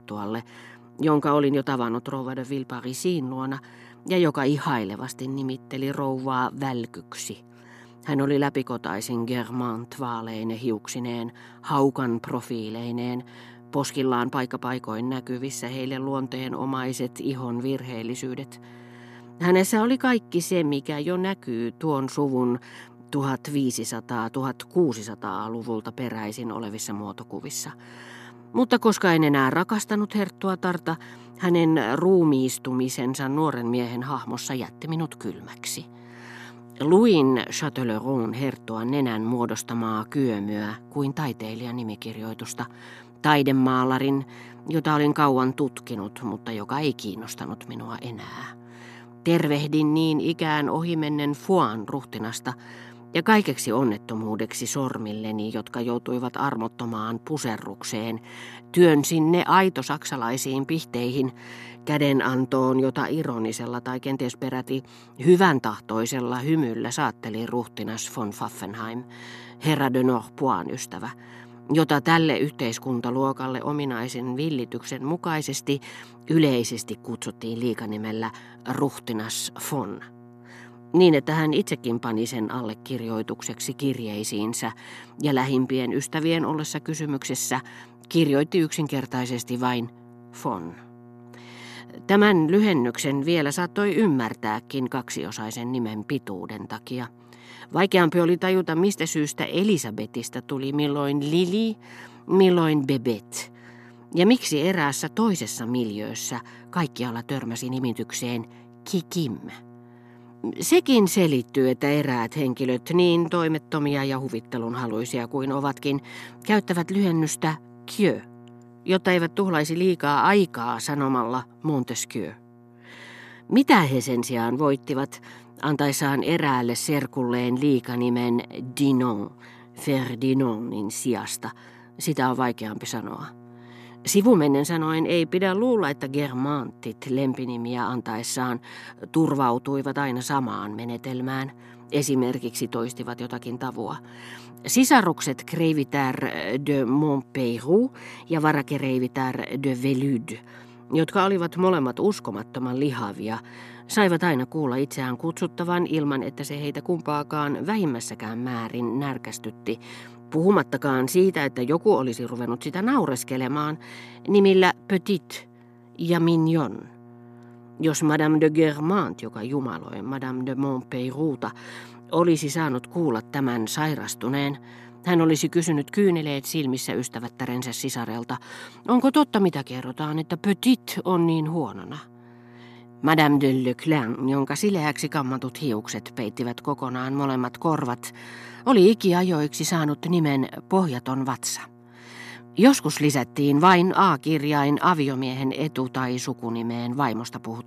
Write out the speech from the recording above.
jonka olin jo tavannut Rouva de Villeparisin luona, ja joka ihailevasti nimitteli Rouvaa välkyksi. Hän oli läpikotaisin germant hiuksineen, haukan profiileineen, poskillaan paikkapaikoin näkyvissä heille luonteenomaiset ihon virheellisyydet. Hänessä oli kaikki se, mikä jo näkyy tuon suvun... 1500-1600-luvulta peräisin olevissa muotokuvissa. Mutta koska en enää rakastanut Hertua Tarta, hänen ruumiistumisensa nuoren miehen hahmossa jätti minut kylmäksi. Luin Chateleron Hertua nenän muodostamaa kyömyä kuin taiteilijan nimikirjoitusta, Taidemaalarin, jota olin kauan tutkinut, mutta joka ei kiinnostanut minua enää. Tervehdin niin ikään ohimennen fuan ruhtinasta, ja kaikeksi onnettomuudeksi sormilleni, jotka joutuivat armottomaan puserrukseen, työnsin ne aito saksalaisiin pihteihin kädenantoon, jota ironisella tai kenties peräti hyvän tahtoisella hymyllä saatteli ruhtinas von Pfaffenheim, herra de Nord-Puan ystävä, jota tälle yhteiskuntaluokalle ominaisen villityksen mukaisesti yleisesti kutsuttiin liikanimellä ruhtinas von niin että hän itsekin pani sen allekirjoitukseksi kirjeisiinsä ja lähimpien ystävien ollessa kysymyksessä kirjoitti yksinkertaisesti vain "von". Tämän lyhennyksen vielä saattoi ymmärtääkin kaksiosaisen nimen pituuden takia. Vaikeampi oli tajuta, mistä syystä Elisabetista tuli milloin Lili, milloin Bebet. Ja miksi eräässä toisessa miljöössä kaikkialla törmäsi nimitykseen Kikim sekin selittyy, että eräät henkilöt, niin toimettomia ja huvittelunhaluisia kuin ovatkin, käyttävät lyhennystä kjö, jotta eivät tuhlaisi liikaa aikaa sanomalla Montesquieu. Mitä he sen sijaan voittivat, antaisaan eräälle serkulleen liikanimen Dinon, Ferdinonin sijasta, sitä on vaikeampi sanoa. Sivumennen sanoen ei pidä luulla, että germaantit lempinimiä antaessaan turvautuivat aina samaan menetelmään. Esimerkiksi toistivat jotakin tavua. Sisarukset kreivitär de Montpeyrou ja varakereivitär de Velude, jotka olivat molemmat uskomattoman lihavia, saivat aina kuulla itseään kutsuttavan ilman, että se heitä kumpaakaan vähimmässäkään määrin närkästytti, puhumattakaan siitä, että joku olisi ruvennut sitä naureskelemaan, nimillä Petit ja Mignon. Jos Madame de Germant, joka jumaloi Madame de Montpeiruuta, olisi saanut kuulla tämän sairastuneen, hän olisi kysynyt kyyneleet silmissä ystävättärensä sisarelta, onko totta mitä kerrotaan, että Petit on niin huonona. Madame de Leclerc, jonka sileäksi kammatut hiukset peittivät kokonaan molemmat korvat, oli ikiajoiksi saanut nimen Pohjaton vatsa. Joskus lisättiin vain A-kirjain aviomiehen etu- tai sukunimeen vaimosta